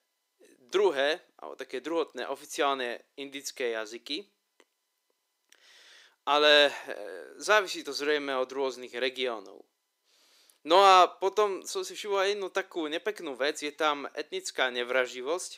druhé, alebo také druhotné oficiálne indické jazyky. Ale závisí to zrejme od rôznych regiónov. No a potom som si všimol aj jednu takú nepeknú vec, je tam etnická nevraživosť.